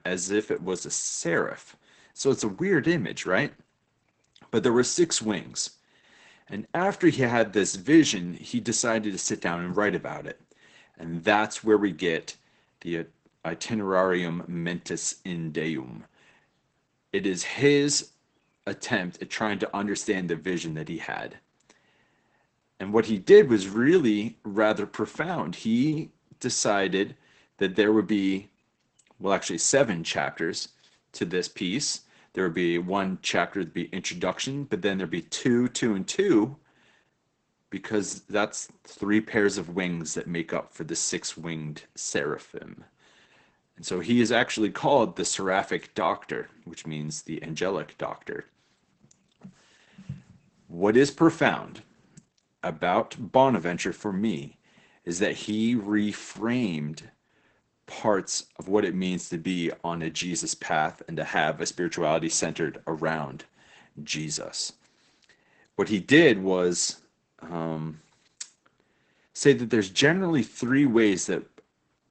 as if it was a seraph. So it's a weird image, right? But there were six wings. And after he had this vision, he decided to sit down and write about it. And that's where we get the Itinerarium Mentis in Deum. It is his attempt at trying to understand the vision that he had. And what he did was really rather profound. He decided that there would be, well actually seven chapters to this piece. There would be one chapter'd be introduction, but then there'd be two, two and two because that's three pairs of wings that make up for the six winged seraphim. And so he is actually called the seraphic doctor, which means the angelic doctor. What is profound about Bonaventure for me? Is that he reframed parts of what it means to be on a Jesus path and to have a spirituality centered around Jesus? What he did was um, say that there's generally three ways that